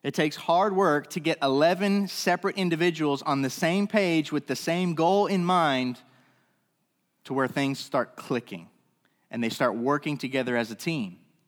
It takes hard work to get 11 separate individuals on the same page with the same goal in mind to where things start clicking and they start working together as a team.